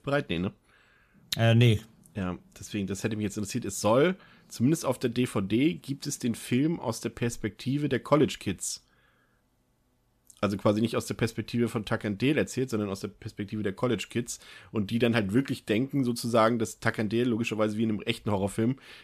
Nee, ne? Äh, nee. Ja, deswegen, das hätte mich jetzt interessiert, es soll, zumindest auf der DVD, gibt es den Film aus der Perspektive der College-Kids. Also quasi nicht aus der Perspektive von Tuck and Dale erzählt, sondern aus der Perspektive der College Kids. Und die dann halt wirklich denken sozusagen, dass Tucker and Dale logischerweise wie in einem echten Horrorfilm